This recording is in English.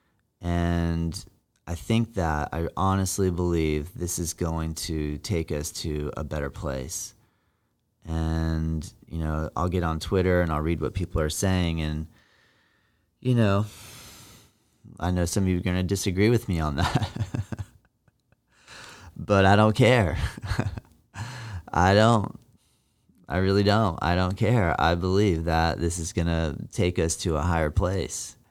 and i think that i honestly believe this is going to take us to a better place and you know i'll get on twitter and i'll read what people are saying and you know i know some of you're going to disagree with me on that but i don't care i don't i really don't i don't care i believe that this is going to take us to a higher place